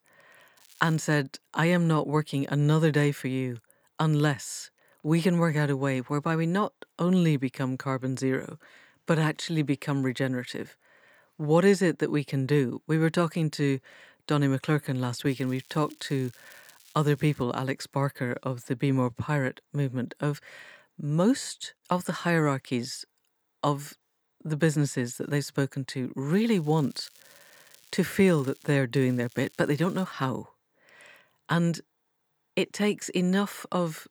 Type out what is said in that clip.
and said i am not working another day for you unless we can work out a way whereby we not only become carbon zero but actually become regenerative what is it that we can do we were talking to donny mcclurkin last week and we've talked to other people alex barker of the be more pirate movement of most of the hierarchies of the businesses that they've spoken to really want to feel that they're doing their bit but they don't know how and it takes enough of